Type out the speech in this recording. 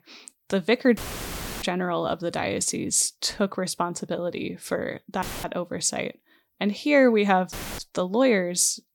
the vicar general of the diocese took responsibility for that oversight and here we have the lawyers